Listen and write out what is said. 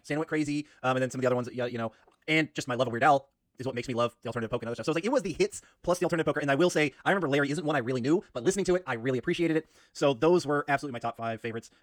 Santa went crazy. Um, and then some of the other ones, yeah, you know, and just my love of Weird Al is what makes me love the alternative poker and other stuff. So it was like, it was the hits plus the alternative poker. And I will say, I remember Larry isn't one I really knew, but listening to it, I really appreciated it. So those were absolutely my top five favorites.